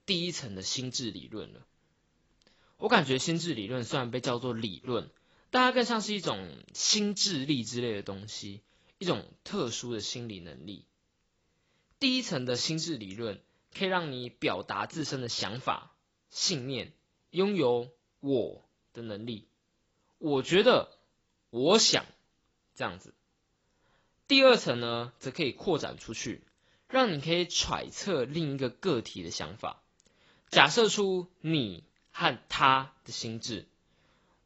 第一层的心智理论了。我感觉心智理论虽然被叫做理论，但它更像是一种心智力之类的东西，一种特殊的心理能力。第一层的心智理论可以让你表达自身的想法、信念，拥有。我的能力，我觉得我想这样子。第二层呢，则可以扩展出去，让你可以揣测另一个个体的想法，假设出你和他的心智